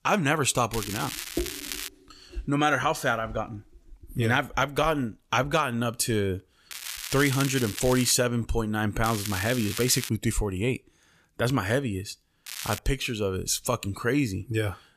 I've never stopped working out. No matter how fat I've gotten. Yeah. And I've I've gotten I've gotten up to 347.9 pounds is my heaviest, basically 348. That's my heaviest. I have pictures of it. It's fucking crazy. Yeah.